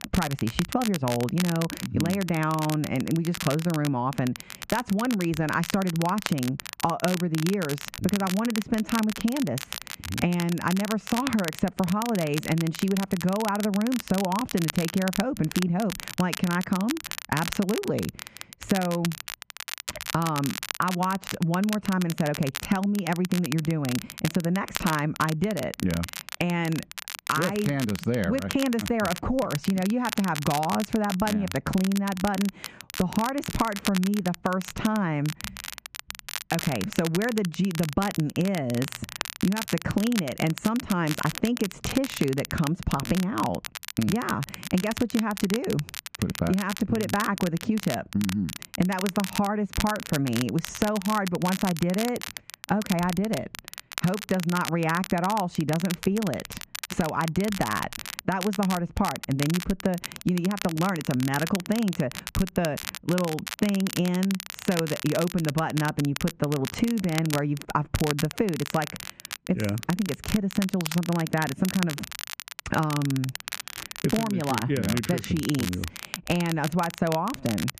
Privacy. She's 12 years old. You know, you yeah. lay her down, and we just close the room off. And that's one reason I started watching all over the years because I wanted to spend time with Candace. And I never saw her except for holidays. And then she would have to go out of the room so often to take care of Hope and feed Hope. I'm like, can I come? Absolutely. So, um, I watched one more time and said, okay, tell me everything that you're doing. And so the next time I did it. Yeah. And with I with Candace there. With right? Candace there, of course. You know, you have to have gauze for that button. Yeah. You have to clean that button. The hardest part for me the first time okay, so where the G, the button is, you have to clean it. And sometimes I think it's tissue that comes popping out. Mm. Yeah. And guess what you have to do? Put it back. You have to put mm-hmm. it back with a Q-tip, mm-hmm. and that was the hardest part for me. It was so hard, but once I did it, okay, I did it. Hope does not react at all; she doesn't feel it. So I did that. That was the hardest part. And then you put the you know you have to learn. It's a medical thing to put the little thing in so that you open the button up and you put the little tube in where you I've poured the food. It's like it's yeah. I think it's kid essentials or something like that. It's some kind of um. It's formula nutri- yeah, yeah. that she eats. Formula. And that's why it's so often.